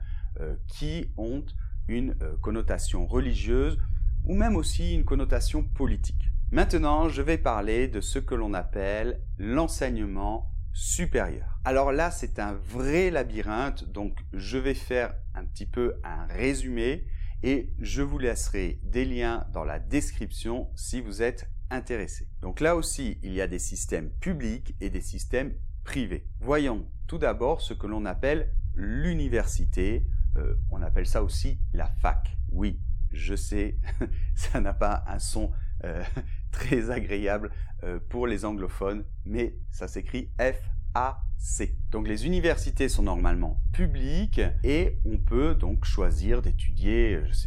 euh, qui ont une euh, connotation religieuse ou même aussi une connotation politique. Maintenant, je vais parler de ce que l'on appelle l'enseignement supérieur. Alors là, c'est un vrai labyrinthe, donc je vais faire un petit peu un résumé et je vous laisserai des liens dans la description si vous êtes... Intéressé. Donc là aussi, il y a des systèmes publics et des systèmes privés. Voyons tout d'abord ce que l'on appelle l'université. Euh, on appelle ça aussi la fac. Oui, je sais, ça n'a pas un son euh, très agréable euh, pour les anglophones, mais ça s'écrit f a c'est. donc les universités sont normalement publiques et on peut donc choisir d'étudier je